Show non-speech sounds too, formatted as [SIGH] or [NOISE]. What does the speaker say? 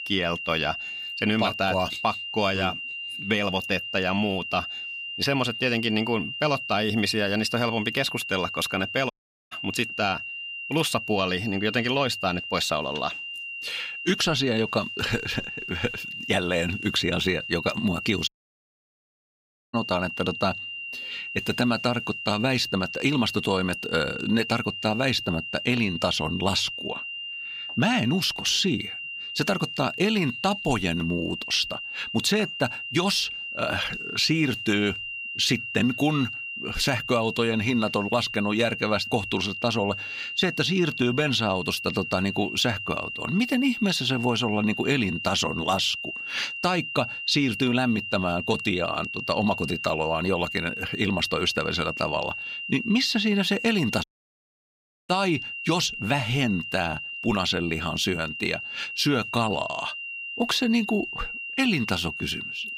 kieltoja, sen pakkoa. ymmärtää pakkoa ja velvoitetta ja muuta. Niin semmoiset tietenkin niin pelottaa ihmisiä ja niistä on helpompi keskustella, koska ne pelottaa. Mutta sitten tämä plussapuoli niin jotenkin loistaa nyt poissaolollaan. Yksi asia, joka [LAUGHS] jälleen yksi asia, joka mua kiusaa sanotaan, että tota – että tämä tarkoittaa väistämättä ilmastotoimet, ne tarkoittaa väistämättä elintason laskua. Mä en usko siihen. Se tarkoittaa elintapojen muutosta. Mutta se, että jos äh, siirtyy sitten kun Sähköautojen hinnat on laskenut järkevästi kohtuullisella tasolla. Se, että siirtyy bensaautosta autosta niin sähköautoon, miten ihmeessä se voisi olla niin kuin elintason lasku? Taikka siirtyy lämmittämään kotiaan, tota omakotitaloaan jollakin ilmastoystävällisellä tavalla. Niin Missä siinä se elintaso Tai jos vähentää punaisen lihan syöntiä, syö kalaa, onko se... Niin kuin Elintasokysymys.